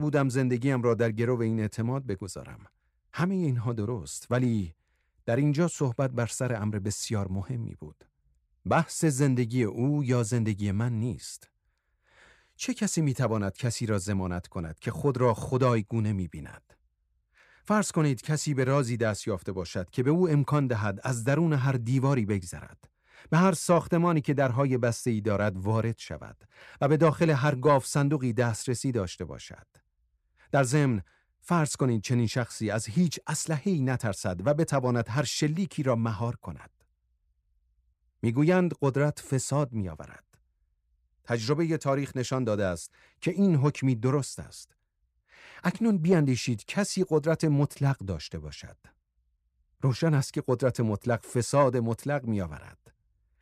بودم زندگیم را در گروه این اعتماد بگذارم. همه اینها درست ولی در اینجا صحبت بر سر امر بسیار مهمی بود. بحث زندگی او یا زندگی من نیست. چه کسی میتواند کسی را زمانت کند که خود را خدای گونه می بیند؟ فرض کنید کسی به رازی دست یافته باشد که به او امکان دهد از درون هر دیواری بگذرد. به هر ساختمانی که درهای بسته ای دارد وارد شود و به داخل هر گاف صندوقی دسترسی داشته باشد. در ضمن فرض کنید چنین شخصی از هیچ اسلحه نترسد و بتواند هر شلیکی را مهار کند. میگویند قدرت فساد میآورد. آورد. تجربه تاریخ نشان داده است که این حکمی درست است. اکنون بیاندیشید کسی قدرت مطلق داشته باشد. روشن است که قدرت مطلق فساد مطلق می آورد.